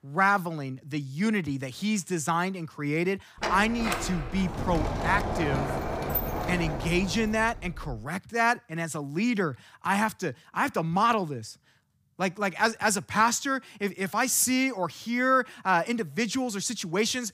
the unity that he's designed and created, I need to be proactive and engage in that and correct that and as a leader, I have to I have to model this like, like as, as a pastor if, if i see or hear uh, individuals or situations